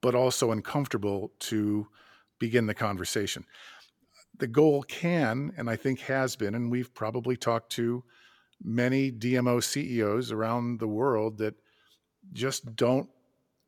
but also uncomfortable to begin the conversation. The goal can, and I think has been, and we've probably talked to many DMO CEOs around the world that just don't